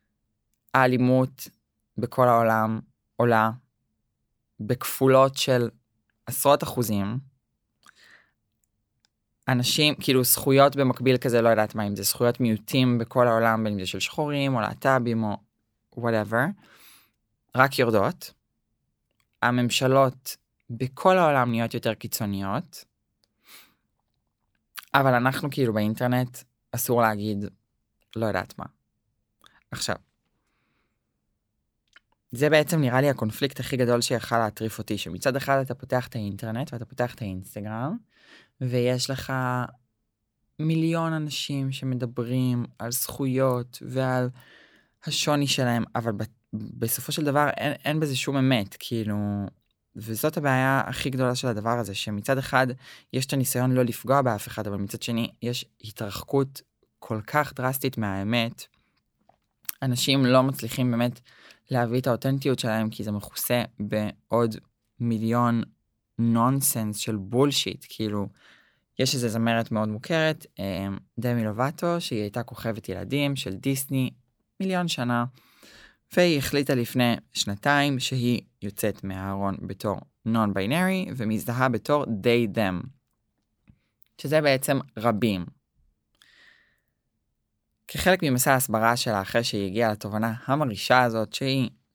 בכל העולם עולה בכפולות של עשרות אחוזים אנשים כאילו זכויות במקביל כזה לא יודעת מה אם זה זכויות מיעוטים בכל העולם בין אם זה של שחורים עולה, טאבים, או להט"בים או וואטאבר, רק יורדות. הממשלות בכל העולם נהיות יותר קיצוניות, אבל אנחנו כאילו באינטרנט, אסור להגיד לא יודעת מה. עכשיו, זה בעצם נראה לי הקונפליקט הכי גדול שיכל להטריף אותי, שמצד אחד אתה פותח את האינטרנט ואתה פותח את האינסטגרם, ויש לך מיליון אנשים שמדברים על זכויות ועל... השוני שלהם אבל בסופו של דבר אין, אין בזה שום אמת כאילו וזאת הבעיה הכי גדולה של הדבר הזה שמצד אחד יש את הניסיון לא לפגוע באף אחד אבל מצד שני יש התרחקות כל כך דרסטית מהאמת. אנשים לא מצליחים באמת להביא את האותנטיות שלהם כי זה מכוסה בעוד מיליון נונסנס של בולשיט כאילו יש איזה זמרת מאוד מוכרת דמי לווטו שהיא הייתה כוכבת ילדים של דיסני. מיליון שנה, והיא החליטה לפני שנתיים שהיא יוצאת מהארון בתור נון-בינארי ומזדהה בתור די דם, שזה בעצם רבים. כחלק ממסע ההסברה שלה אחרי שהיא הגיעה לתובנה המרעישה הזאת, שהיא